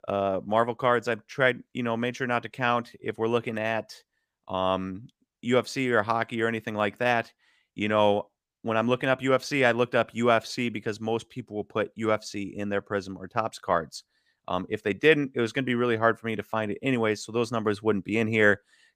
Marvel cards. I've tried, you know, made sure not to count. If we're looking at um, UFC or hockey or anything like that, you know, when I'm looking up UFC, I looked up UFC because most people will put UFC in their Prism or TOPS cards. Um, if they didn't, it was going to be really hard for me to find it anyway. So those numbers wouldn't be in here